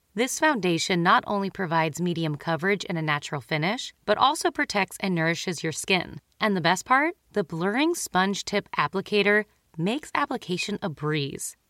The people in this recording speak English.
this foundation not only provides medium coverage and a natural finish, but also protects and nourishes your skin. And the best part the blurring sponge tip applicator makes application a breeze.